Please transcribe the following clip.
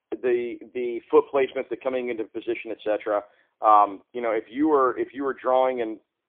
the, the foot placement the coming into position etc um, you know if you were if you were drawing and